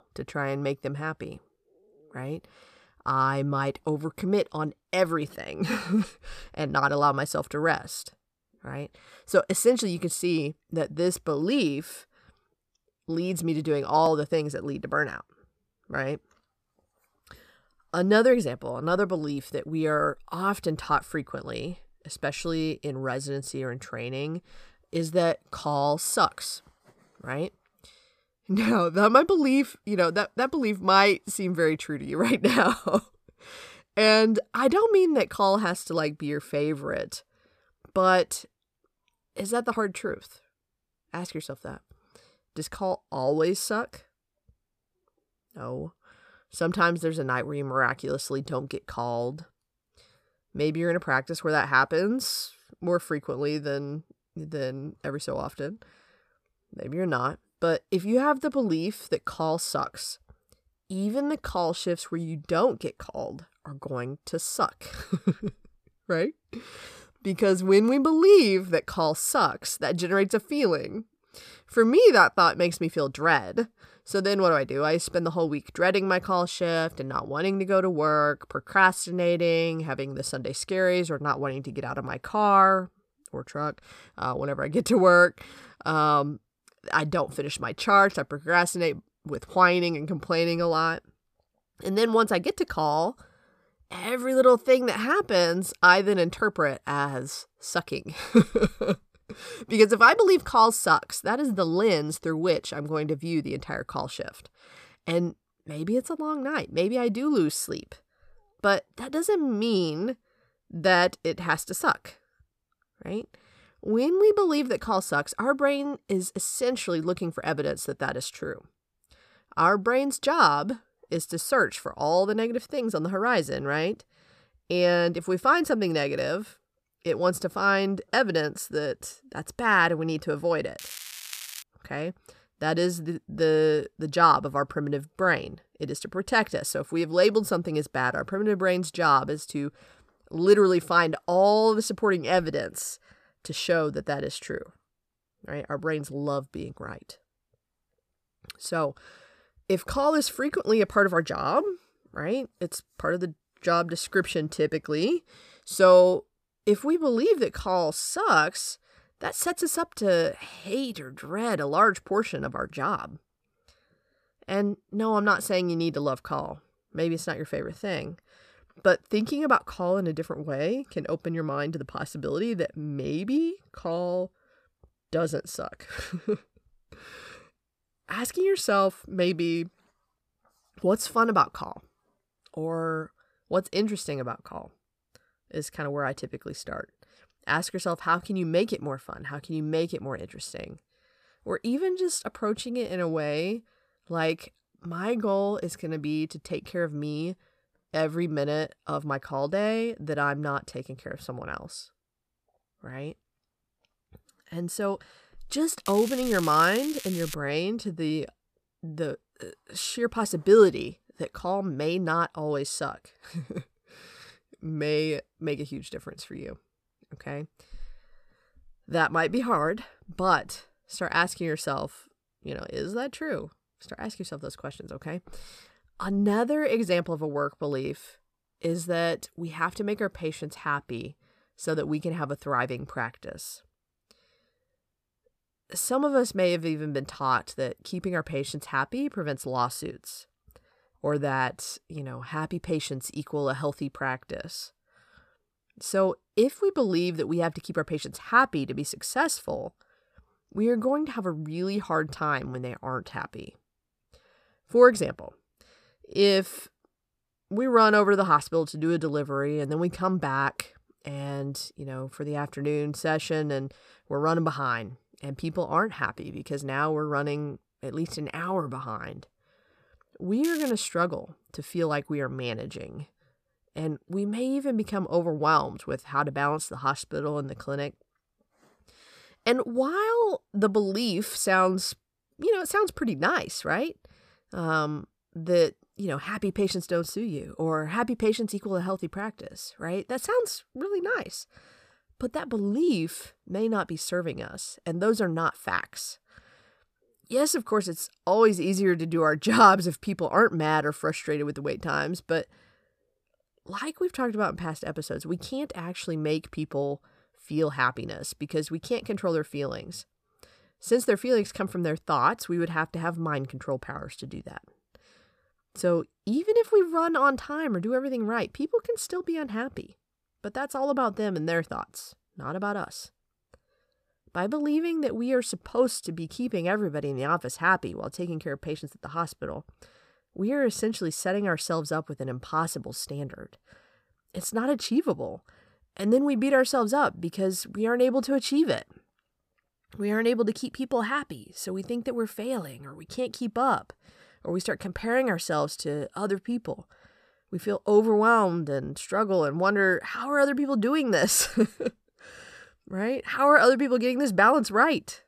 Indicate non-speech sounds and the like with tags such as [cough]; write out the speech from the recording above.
to try and make them happy right i might overcommit on everything [laughs] and not allow myself to rest right so essentially you can see that this belief Leads me to doing all the things that lead to burnout, right? Another example, another belief that we are often taught frequently, especially in residency or in training, is that call sucks, right? Now, that my belief, you know, that that belief might seem very true to you right now, [laughs] and I don't mean that call has to like be your favorite, but is that the hard truth? Ask yourself that. Does call always suck? No. Sometimes there's a night where you miraculously don't get called. Maybe you're in a practice where that happens more frequently than than every so often. Maybe you're not. But if you have the belief that call sucks, even the call shifts where you don't get called are going to suck. [laughs] right? Because when we believe that call sucks, that generates a feeling. For me, that thought makes me feel dread. So then, what do I do? I spend the whole week dreading my call shift and not wanting to go to work, procrastinating, having the Sunday scaries, or not wanting to get out of my car or truck uh, whenever I get to work. Um, I don't finish my charts. I procrastinate with whining and complaining a lot. And then, once I get to call, every little thing that happens, I then interpret as sucking. [laughs] Because if I believe call sucks, that is the lens through which I'm going to view the entire call shift. And maybe it's a long night. Maybe I do lose sleep. But that doesn't mean that it has to suck, right? When we believe that call sucks, our brain is essentially looking for evidence that that is true. Our brain's job is to search for all the negative things on the horizon, right? And if we find something negative, it wants to find evidence that that's bad and we need to avoid it. Okay? That is the, the, the job of our primitive brain. It is to protect us. So if we have labeled something as bad, our primitive brain's job is to literally find all the supporting evidence to show that that is true. All right? Our brains love being right. So if call is frequently a part of our job, right? It's part of the job description typically. So if we believe that call sucks, that sets us up to hate or dread a large portion of our job. And no, I'm not saying you need to love call. Maybe it's not your favorite thing. But thinking about call in a different way can open your mind to the possibility that maybe call doesn't suck. [laughs] Asking yourself maybe what's fun about call or what's interesting about call? is kind of where i typically start. Ask yourself, how can you make it more fun? How can you make it more interesting? Or even just approaching it in a way like my goal is going to be to take care of me every minute of my call day that i'm not taking care of someone else. Right? And so, just opening your mind and your brain to the the sheer possibility that call may not always suck. [laughs] May make a huge difference for you. Okay. That might be hard, but start asking yourself, you know, is that true? Start asking yourself those questions. Okay. Another example of a work belief is that we have to make our patients happy so that we can have a thriving practice. Some of us may have even been taught that keeping our patients happy prevents lawsuits or that, you know, happy patients equal a healthy practice. So, if we believe that we have to keep our patients happy to be successful, we are going to have a really hard time when they aren't happy. For example, if we run over to the hospital to do a delivery and then we come back and, you know, for the afternoon session and we're running behind and people aren't happy because now we're running at least an hour behind. We are going to struggle to feel like we are managing. And we may even become overwhelmed with how to balance the hospital and the clinic. And while the belief sounds, you know, it sounds pretty nice, right? Um, that, you know, happy patients don't sue you or happy patients equal a healthy practice, right? That sounds really nice. But that belief may not be serving us. And those are not facts. Yes, of course, it's always easier to do our jobs if people aren't mad or frustrated with the wait times. But like we've talked about in past episodes, we can't actually make people feel happiness because we can't control their feelings. Since their feelings come from their thoughts, we would have to have mind control powers to do that. So even if we run on time or do everything right, people can still be unhappy. But that's all about them and their thoughts, not about us. By believing that we are supposed to be keeping everybody in the office happy while taking care of patients at the hospital, we are essentially setting ourselves up with an impossible standard. It's not achievable. And then we beat ourselves up because we aren't able to achieve it. We aren't able to keep people happy, so we think that we're failing or we can't keep up, or we start comparing ourselves to other people. We feel overwhelmed and struggle and wonder how are other people doing this? [laughs] right how are other people getting this balance right